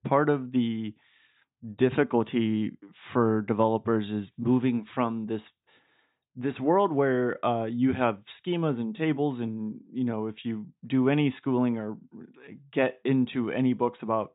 part of the difficulty for developers is moving from this this world where uh, you have schemas and tables and you know if you do any schooling or get into any books about